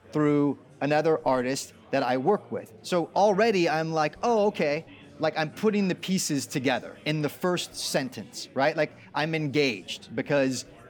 through another artist that I work with. So already I'm like, oh okay, like I'm putting the pieces together in the first sentence, right? Like I'm engaged because